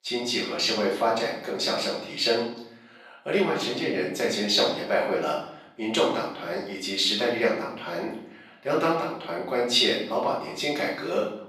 经济和社会发展更向上提升。而另外，陈建仁在今天上午也拜会了民众党团以及时代力量党团，两党党团关切劳保年金改革